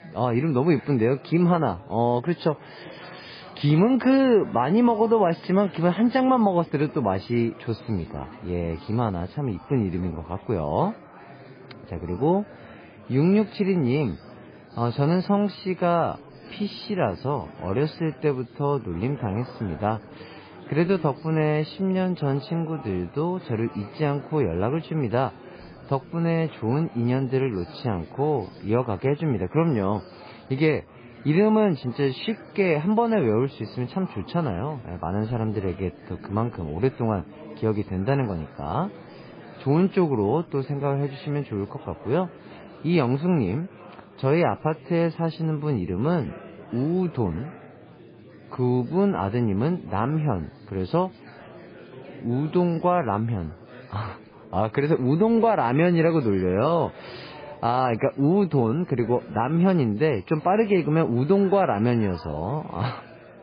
아, 이름 너무 이쁜데요. 김하나. 어, 그렇죠. 김은 그, 많이 먹어도 맛있지만, 김은 한 장만 먹었을 때도 또 맛이 좋습니다. 예, 김하나 참 이쁜 이름인 것 같고요. 자, 그리고, 6672님, 어, 저는 성씨가 PC라서 어렸을 때부터 놀림 당했습니다. 그래도 덕분에 10년 전 친구들도 저를 잊지 않고 연락을 줍니다. 덕분에 좋은 인연들을 놓지 않고 이어가게 해줍니다. 그럼요. 이게, 이름은 진짜 쉽게 한 번에 외울 수 있으면 참 좋잖아요. 많은 사람들에게 더 그만큼 오랫동안 기억이 된다는 거니까 좋은 쪽으로 또 생각을 해주시면 좋을 것 같고요. 이 영숙님, 저희 아파트에 사시는 분 이름은 우돈. 그분 아드님은 남현. 그래서 우동과 라면. 아, 그래서 우동과 라면이라고 놀려요. 아, 그러니까, 우, 돈, 그리고 남현인데, 좀 빠르게 읽으면 우동과 라면이어서. 아,